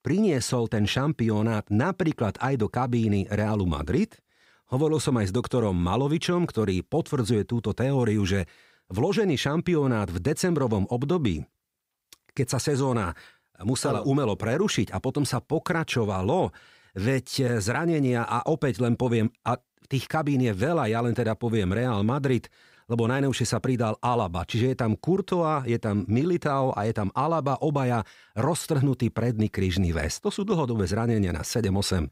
priniesol ten šampionát napríklad aj do kabíny Realu Madrid... Hovoril som aj s doktorom Malovičom, ktorý potvrdzuje túto teóriu, že vložený šampionát v decembrovom období, keď sa sezóna musela umelo prerušiť a potom sa pokračovalo, veď zranenia a opäť len poviem, a tých kabín je veľa, ja len teda poviem Real Madrid, lebo najnovšie sa pridal Alaba. Čiže je tam Kurtoa, je tam Militao a je tam Alaba, obaja roztrhnutý predný krížny väz. To sú dlhodobé zranenia na